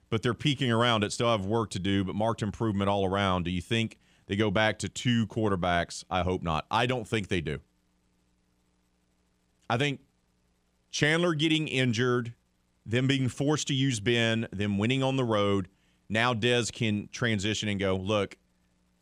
but they're peeking around it. Still have work to do, but marked improvement all around. Do you think they go back to two quarterbacks? I hope not. I don't think they do. I think Chandler getting injured, them being forced to use Ben, them winning on the road. Now, Dez can transition and go, look,